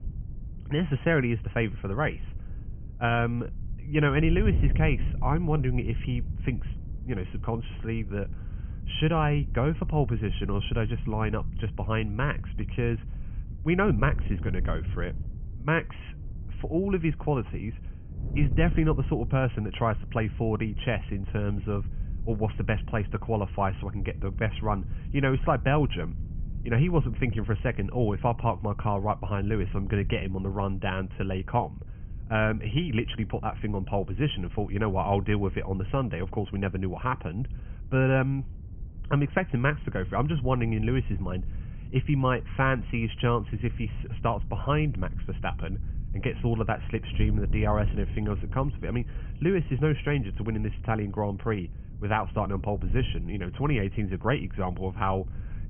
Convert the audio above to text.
necessarily is the favourite for the race um you know and in lewis's case i'm wondering if he thinks you know subconsciously that should I go for pole position or should I just line up just behind Max? Because we know Max is going to go for it. Max, for all of his qualities, is definitely not the sort of person that tries to play 4D chess in terms of, or what's the best place to qualify so I can get the best run. You know, it's like Belgium. You know, he wasn't thinking for a second, oh, if I park my car right behind Lewis, I'm going to get him on the run down to Lecom. Um, he literally put that thing on pole position and thought, you know what, I'll deal with it on the Sunday. Of course, we never knew what happened. But, um, I'm expecting Max to go through. I'm just wondering in Lewis's mind if he might fancy his chances if he starts behind Max Verstappen and gets all of that slipstream and the DRS and everything else that comes with it. I mean, Lewis is no stranger to winning this Italian Grand Prix without starting on pole position. You know, 2018 is a great example of how